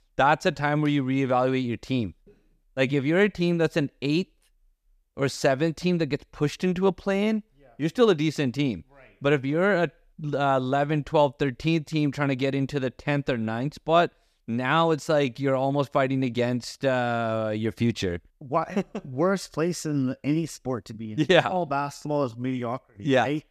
that's a time where you reevaluate your team. Like, if you're a team that's an eighth or seventh team that gets pushed into a play in, yeah. you're still a decent team. Right. But if you're a uh, 11, 12, 13th team trying to get into the 10th or 9th But Now it's like you're almost fighting against uh, your future. What, worst place in any sport to be in. Yeah. All basketball is mediocrity. Yeah, right?